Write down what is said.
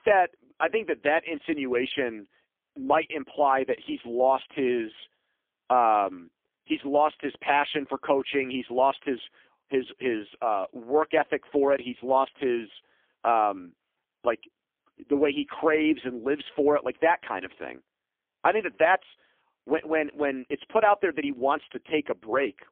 that I think that that insinuation might imply that he's lost his um he's lost his passion for coaching, he's lost his his his uh work ethic for it, he's lost his um like the way he craves and lives for it, like that kind of thing. I think that that's when, when, when it's put out there that he wants to take a break